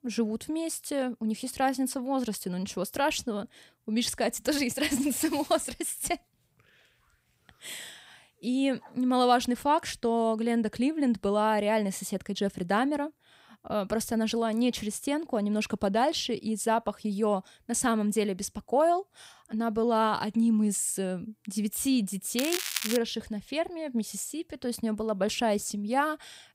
живут вместе, у них есть разница в возрасте, но ничего страшного, у Мишскати тоже есть разница в возрасте. И немаловажный факт, что Гленда Кливленд была реальной соседкой Джеффри Даммера просто она жила не через стенку, а немножко подальше, и запах ее на самом деле беспокоил. Она была одним из девяти детей, выросших на ферме в Миссисипи, то есть у нее была большая семья,